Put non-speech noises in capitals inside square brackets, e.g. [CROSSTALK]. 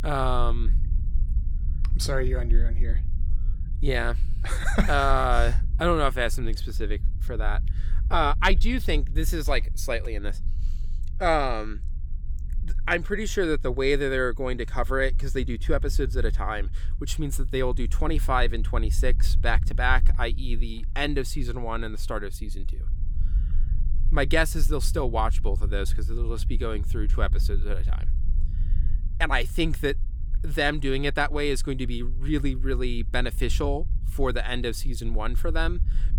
um. Sorry, you're on your own here. Yeah. [LAUGHS] uh, I don't know if I have something specific for that. Uh, I do think this is like slightly in this. Um, th- I'm pretty sure that the way that they're going to cover it, because they do two episodes at a time, which means that they will do 25 and 26 back to back, i.e., the end of season one and the start of season two. My guess is they'll still watch both of those because they'll just be going through two episodes at a time. And I think that them doing it that way is going to be really really beneficial for the end of season one for them